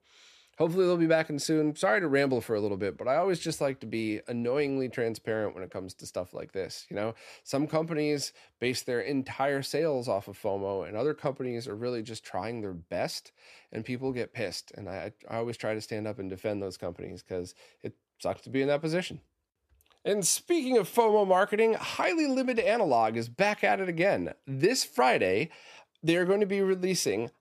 hopefully they'll be back in soon sorry to ramble for a little bit but i always just like to be annoyingly transparent when it comes to stuff like this you know some companies base their entire sales off of fomo and other companies are really just trying their best and people get pissed and i i always try to stand up and defend those companies cuz it sucks to be in that position and speaking of FOMO marketing, Highly Limited Analog is back at it again. This Friday, they're going to be releasing